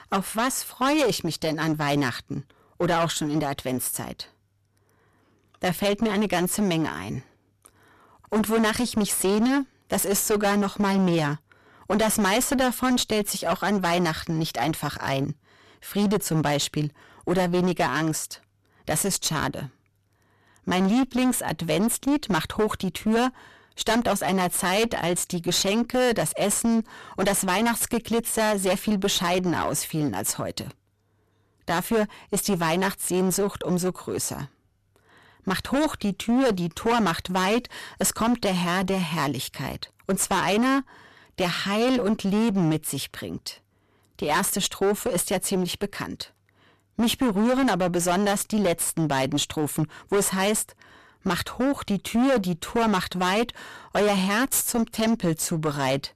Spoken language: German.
auf was freue ich mich denn an weihnachten oder auch schon in der adventszeit da fällt mir eine ganze menge ein und wonach ich mich sehne das ist sogar noch mal mehr und das meiste davon stellt sich auch an Weihnachten nicht einfach ein. Friede zum Beispiel oder weniger Angst. Das ist schade. Mein Lieblings-Adventslied »Macht hoch die Tür« stammt aus einer Zeit, als die Geschenke, das Essen und das Weihnachtsgeglitzer sehr viel bescheidener ausfielen als heute. Dafür ist die Weihnachtssehnsucht umso größer. »Macht hoch die Tür, die Tor macht weit, es kommt der Herr der Herrlichkeit.« Und zwar einer der Heil und Leben mit sich bringt. Die erste Strophe ist ja ziemlich bekannt. Mich berühren aber besonders die letzten beiden Strophen, wo es heißt Macht hoch die Tür, die Tor macht weit, Euer Herz zum Tempel zubereit,